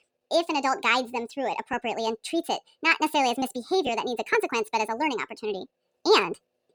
If an adult guides them through it appropriately and treats it not necessarily as misbehavior that needs a consequence, but as a learning opportunity. And